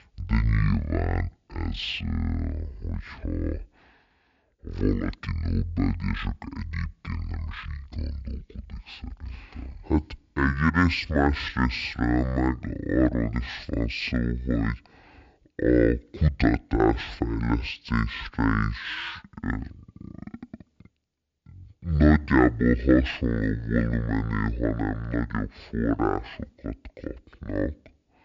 de nyilván ez, hogyha valaki nobel és egyébként nem is így gondolkodik szerintem. Hát egyrészt másrésztről meg arról is van szó, hogy a kutatásfejlesztésre is nagyjából hasonló volumenű, hanem nagyobb forrásokat kapnak.